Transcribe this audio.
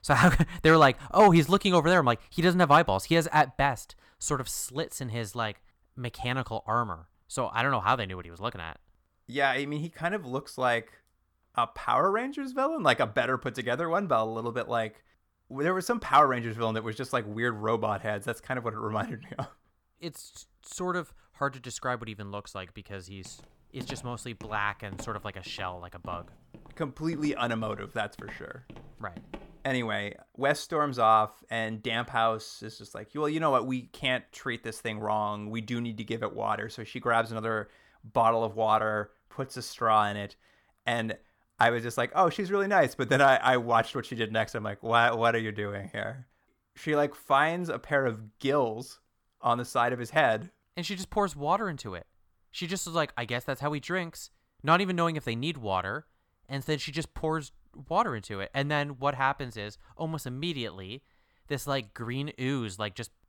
so how, they were like oh he's looking over there i'm like he doesn't have eyeballs he has at best sort of slits in his like mechanical armor so i don't know how they knew what he was looking at yeah i mean he kind of looks like a power rangers villain like a better put together one but a little bit like there was some power rangers villain that was just like weird robot heads that's kind of what it reminded me of it's sort of hard to describe what he even looks like because he's it's just mostly black and sort of like a shell like a bug completely unemotive that's for sure right anyway west storms off and damp house is just like well you know what we can't treat this thing wrong we do need to give it water so she grabs another bottle of water puts a straw in it and i was just like oh she's really nice but then i, I watched what she did next i'm like what, what are you doing here she like finds a pair of gills on the side of his head and she just pours water into it she just was like i guess that's how he drinks not even knowing if they need water and then she just pours water into it and then what happens is almost immediately this like green ooze like just